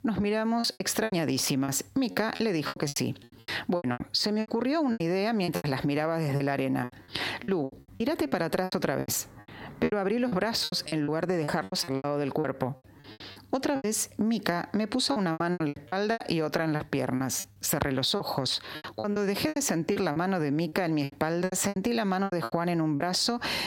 Nos miramos extrañadísimas. Mika le dijo que sí. Bueno, se me ocurrió una idea mientras las miraba desde la arena. Lu, tírate para atrás otra vez. Pero abrí los brazos en lugar de dejarlos al lado del cuerpo. Otra vez, Mika me puso una mano en la espalda y otra en las piernas. Cerré los ojos. Cuando dejé de sentir la mano de Mika en mi espalda, sentí la mano de Juan en un brazo